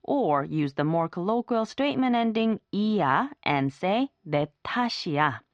or use the more colloquial statement ending ia and say 내 탓이야.